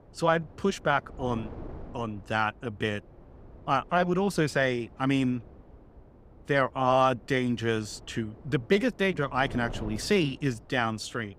So I'd push back on, on that a bit. I, I would also say, I mean, there are dangers to, the biggest danger I can actually see is downstream